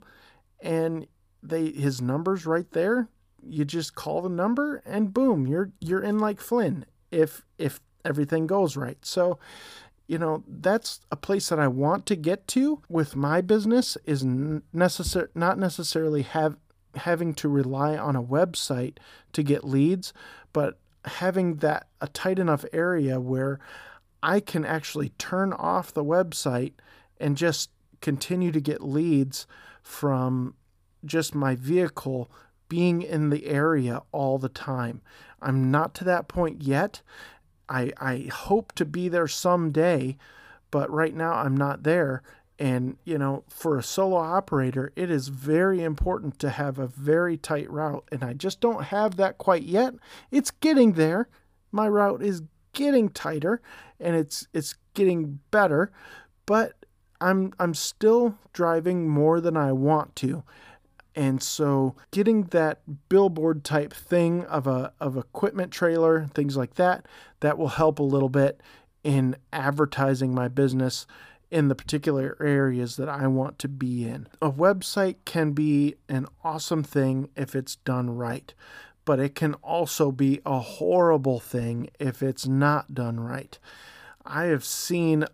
and they his numbers right there. You just call the number and boom, you're you're in like Flynn if if everything goes right. So, you know that's a place that I want to get to with my business is necessar- not necessarily have having to rely on a website to get leads, but having that a tight enough area where I can actually turn off the website and just continue to get leads from just my vehicle being in the area all the time. I'm not to that point yet. I I hope to be there someday, but right now I'm not there. And you know, for a solo operator, it is very important to have a very tight route. And I just don't have that quite yet. It's getting there. My route is getting tighter and it's it's getting better, but I'm I'm still driving more than I want to. And so, getting that billboard type thing of, a, of equipment trailer, things like that, that will help a little bit in advertising my business in the particular areas that I want to be in. A website can be an awesome thing if it's done right, but it can also be a horrible thing if it's not done right. I have seen